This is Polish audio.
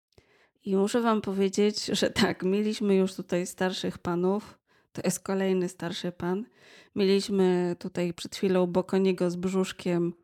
I muszę wam powiedzieć, że tak, mieliśmy już tutaj starszych panów, to jest kolejny starszy pan. Mieliśmy tutaj przed chwilą Bokoniego niego z brzuszkiem.